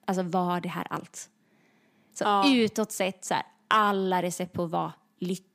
Alltså var det här allt? Så ja. utåt sett så här alla reser på vad